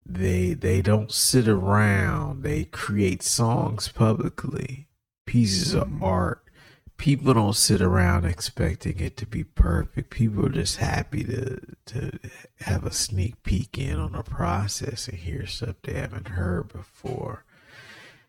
they, they don't sit around they create songs publicly pieces mm-hmm. of art people don't sit around expecting it to be perfect people are just happy to, to have a sneak peek in on the process and hear stuff they haven't heard before